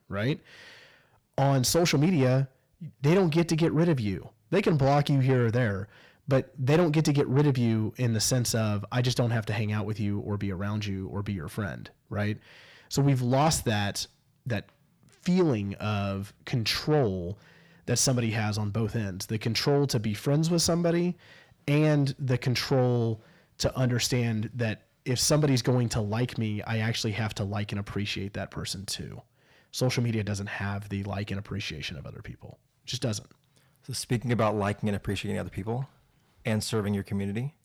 right? On social media, they don't get to get rid of you. They can block you here or there, but they don't get to get rid of you in the sense of I just don't have to hang out with you or be around you or be your friend, right? So we've lost that that feeling of control that somebody has on both ends. The control to be friends with somebody and the control to understand that if somebody's going to like me, I actually have to like and appreciate that person too. Social media doesn't have the like and appreciation of other people. It just doesn't. So speaking about liking and appreciating other people and serving your community.